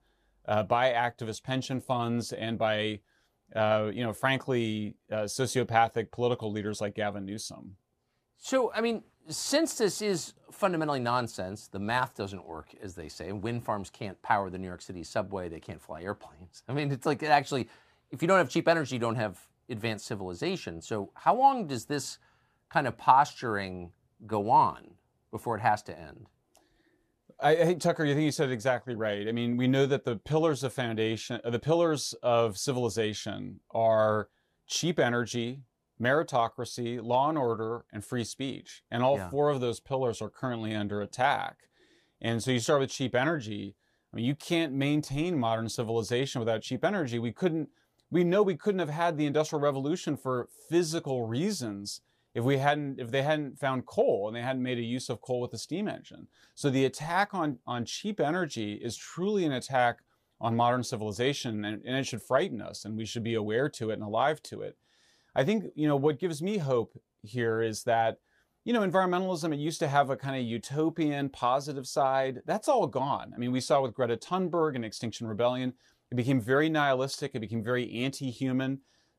uh, by activist pension funds and by, uh, you know, frankly uh, sociopathic political leaders like Gavin Newsom. So I mean, since this is fundamentally nonsense, the math doesn't work, as they say. Wind farms can't power the New York City subway. They can't fly airplanes. I mean, it's like it actually, if you don't have cheap energy, you don't have Advanced civilization. So, how long does this kind of posturing go on before it has to end? I think Tucker, you think you said it exactly right. I mean, we know that the pillars of foundation, uh, the pillars of civilization, are cheap energy, meritocracy, law and order, and free speech. And all yeah. four of those pillars are currently under attack. And so, you start with cheap energy. I mean, you can't maintain modern civilization without cheap energy. We couldn't. We know we couldn't have had the Industrial Revolution for physical reasons if, we hadn't, if they hadn't found coal and they hadn't made a use of coal with a steam engine. So the attack on, on cheap energy is truly an attack on modern civilization and, and it should frighten us and we should be aware to it and alive to it. I think you know what gives me hope here is that, you know, environmentalism, it used to have a kind of utopian, positive side. That's all gone. I mean, we saw with Greta Thunberg and Extinction Rebellion. It became very nihilistic. It became very anti human.